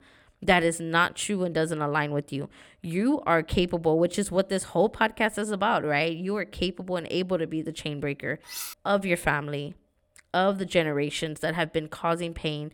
that is not true and doesn't align with you. You are capable, which is what this whole podcast is about, right? You are capable and able to be the chain breaker of your family of the generations that have been causing pain